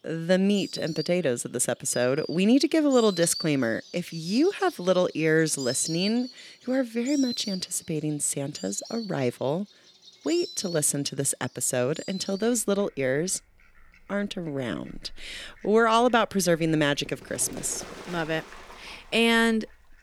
the meat and potatoes of this episode. We need to give a little disclaimer. If you have little ears listening who are very much anticipating Santa's arrival, wait to listen to this episode until those little ears aren't around. We're all about preserving the magic of Christmas. Love it. And